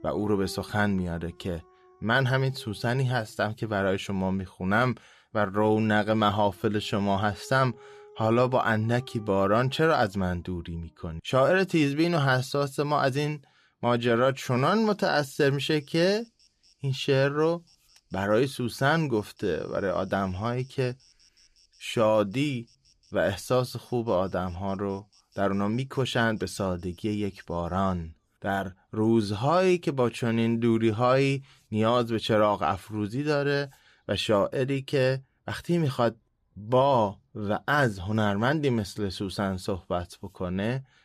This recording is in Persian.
و او رو به سخن میاره که من همین سوسنی هستم که برای شما میخونم و رونق محافل شما هستم حالا با اندکی باران چرا از من دوری میکنی؟ شاعر تیزبین و حساس ما از این ماجرا چنان متأثر میشه که این شعر رو برای سوسن گفته برای آدمهایی که شادی و احساس خوب آدمها رو در اونا میکشند به سادگی یک باران در روزهایی که با چنین دوریهایی نیاز به چراغ افروزی داره و شاعری که وقتی میخواد با و از هنرمندی مثل سوسن صحبت بکنه